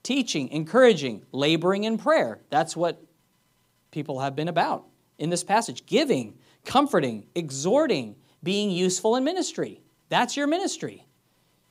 Teaching, encouraging, laboring in prayer. That's what people have been about in this passage. Giving, comforting, exhorting, being useful in ministry. That's your ministry.